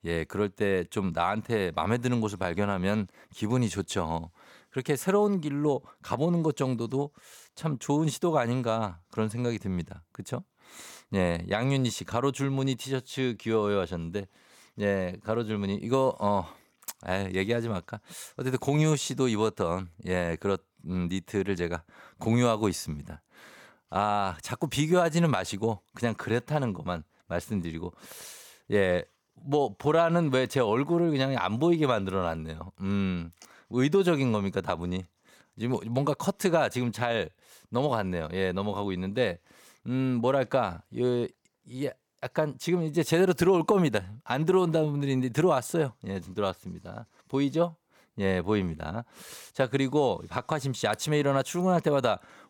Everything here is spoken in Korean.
예 그럴 때좀 나한테 마음에 드는 곳을 발견하면 기분이 좋죠 그렇게 새로운 길로 가보는 것 정도도 참 좋은 시도가 아닌가 그런 생각이 듭니다 그쵸 예 양윤희 씨 가로줄무늬 티셔츠 귀여워요 하셨는데 예 가로줄무늬 이거 어아 얘기하지 말까 어쨌든 공유 씨도 입었던 예 그런 니트를 제가 공유하고 있습니다 아 자꾸 비교하지는 마시고 그냥 그렇다는 것만 말씀드리고 예뭐 보라는 왜제 얼굴을 그냥 안 보이게 만들어놨네요. 음 의도적인 겁니까 다분히 지금 뭔가 커트가 지금 잘 넘어갔네요. 예 넘어가고 있는데 음 뭐랄까 이 약간 지금 이제 제대로 들어올 겁니다. 안 들어온다 는분들이는데 들어왔어요. 예 들어왔습니다. 보이죠? 예 보입니다 자 그리고 박화심 씨 아침에 일어나 출근할 때마다